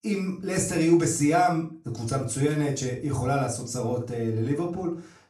לסטר יהיו בשיאם, זו קבוצה מצוינת שיכולה לעשות שרות לליברפול.